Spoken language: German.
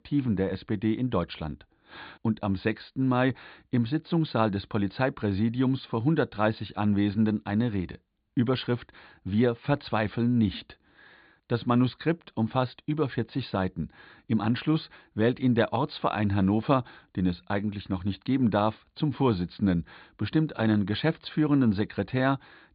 der SPD in Deutschland. Und am 6. Mai im Sitzungssaal des Polizeipräsidiums vor 130 Anwesenden eine Rede. Überschrift: Wir verzweifeln nicht. Das Manuskript umfasst über 40 Seiten. Im Anschluss wählt ihn der Ortsverein Hannover, den es eigentlich noch nicht geben darf, zum Vorsitzenden, bestimmt einen geschäftsführenden Sekretär,